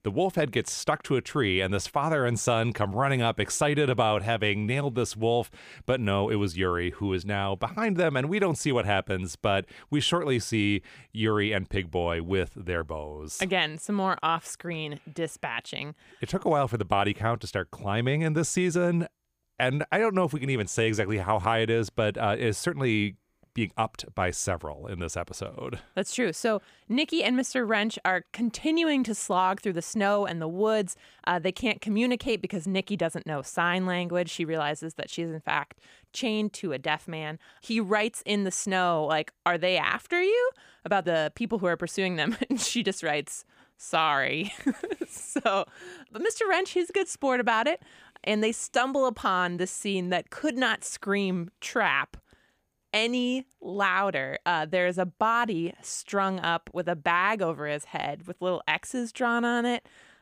The wolf head gets stuck to a tree, and this father and son come running up, excited about having nailed this wolf. But no, it was Yuri who is now behind them, and we don't see what happens. But we shortly see. Yuri and Pig Boy with their bows. Again, some more off screen dispatching. It took a while for the body count to start climbing in this season. And I don't know if we can even say exactly how high it is, but uh, it's certainly. Being upped by several in this episode. That's true. So Nikki and Mr. Wrench are continuing to slog through the snow and the woods. Uh, they can't communicate because Nikki doesn't know sign language. She realizes that she is in fact chained to a deaf man. He writes in the snow like, "Are they after you?" About the people who are pursuing them. and she just writes, "Sorry." so, but Mr. Wrench he's a good sport about it. And they stumble upon this scene that could not scream trap. Any louder. Uh, there is a body strung up with a bag over his head with little X's drawn on it.